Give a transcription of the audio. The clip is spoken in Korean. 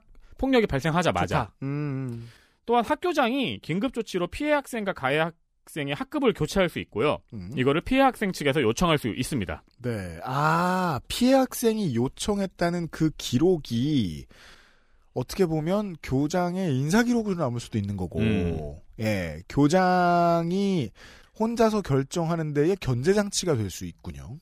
폭력이 발생하자마자. 음. 또한 학교장이 긴급 조치로 피해 학생과 가해 학생의 학급을 교체할 수 있고요. 음. 이거를 피해 학생 측에서 요청할 수 있습니다. 네, 아 피해 학생이 요청했다는 그 기록이 어떻게 보면 교장의 인사 기록으로 남을 수도 있는 거고, 음. 예, 교장이. 혼자서 결정하는 데에 견제 장치가 될수 있군요.